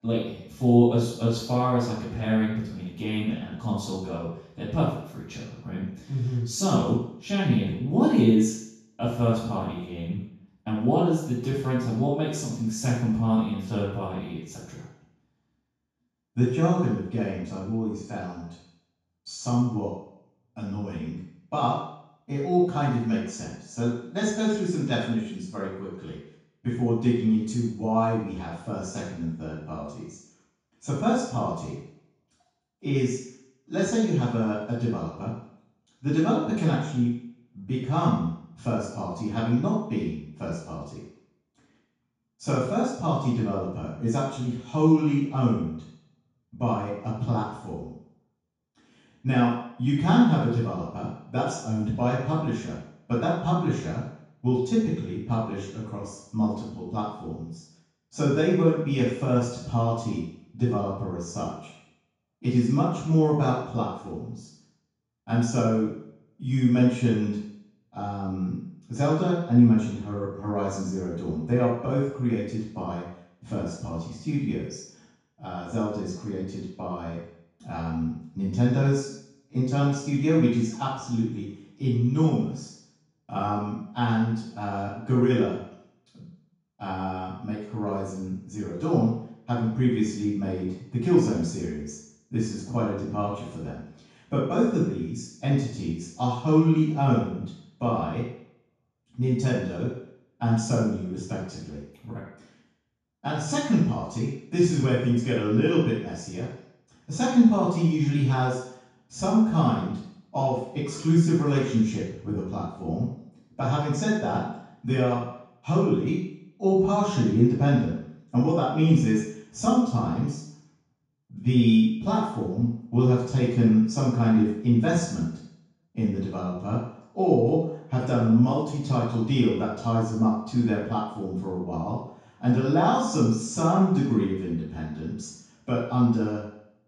like for as as far as like a pairing between a game and a console go they're perfect for each other right mm-hmm. so Shahid what is a first-party game. and what is the difference? Like what makes something second-party and third-party, etc.? the jargon of games, i've always found somewhat annoying, but it all kind of makes sense. so let's go through some definitions very quickly before digging into why we have first, second, and third parties. so first party is, let's say you have a, a developer. the developer can actually become, First party having not been first party. So, a first party developer is actually wholly owned by a platform. Now, you can have a developer that's owned by a publisher, but that publisher will typically publish across multiple platforms. So, they won't be a first party developer as such. It is much more about platforms. And so, you mentioned. Um, Zelda and you mentioned Her- Horizon Zero Dawn. They are both created by first party studios. Uh, Zelda is created by um, Nintendo's internal studio, which is absolutely enormous. Um, and uh, Gorilla uh, make Horizon Zero Dawn, having previously made the Killzone series. This is quite a departure for them. But both of these entities are wholly owned. By Nintendo and Sony, respectively. Right. And a second party, this is where things get a little bit messier. A second party usually has some kind of exclusive relationship with a platform. But having said that, they are wholly or partially independent. And what that means is sometimes the platform will have taken some kind of investment in the developer. Or have done a multi title deal that ties them up to their platform for a while and allows them some degree of independence, but under